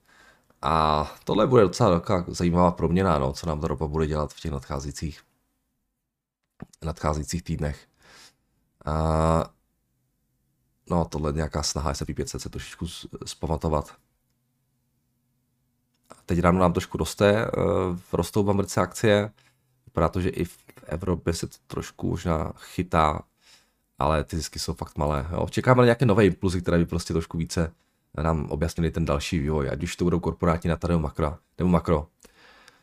A tohle bude docela dokař, zajímavá proměna, no, co nám ta ropa bude dělat v těch nadcházících nadcházejících týdnech. A no tohle je nějaká snaha S&P 500 se trošičku z- zpamatovat. A teď ráno nám trošku roste, e, rostou v Americe akcie, protože i v Evropě se to trošku možná chytá, ale ty zisky jsou fakt malé. Jo. Čekáme na nějaké nové impulzy, které by prostě trošku více nám objasnily ten další vývoj, A když to budou korporátní na tady makro, nebo makro.